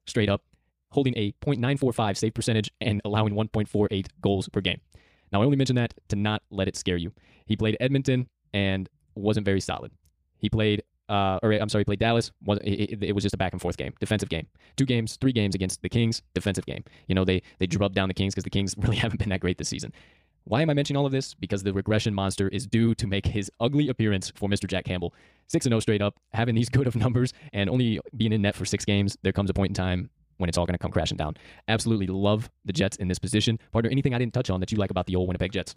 straight up, holding a .945 save percentage and allowing 1.48 goals per game. Now I only mention that to not let it scare you. He played Edmonton and wasn't very solid. He played, uh, or I'm sorry, he played Dallas. Was it was just a back and forth game, defensive game two games, three games against the Kings, defensive game. You know, they they drubbed down the Kings cuz the Kings really haven't been that great this season. Why am I mentioning all of this? Because the regression monster is due to make his ugly appearance for Mr. Jack Campbell. 6 and 0 straight up, having these good of numbers and only being in net for six games, there comes a point in time when it's all going to come crashing down. Absolutely love the Jets in this position, partner. Anything I didn't touch on that you like about the old Winnipeg Jets?